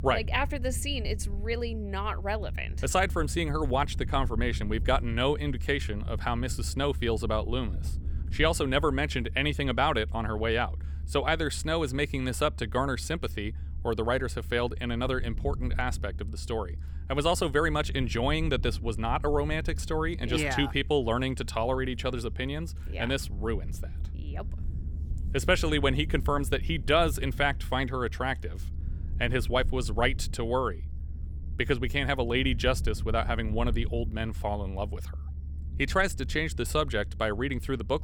Right. Like after the scene, it's really not relevant. Aside from seeing her watch the confirmation, we've gotten no indication of how Mrs. Snow feels about Loomis. She also never mentioned anything about it on her way out. So either Snow is making this up to garner sympathy or the writers have failed in another important aspect of the story. I was also very much enjoying that this was not a romantic story and just yeah. two people learning to tolerate each other's opinions. Yeah. And this ruins that. Yep. Especially when he confirms that he does, in fact, find her attractive, and his wife was right to worry, because we can't have a lady justice without having one of the old men fall in love with her. He tries to change the subject by reading through the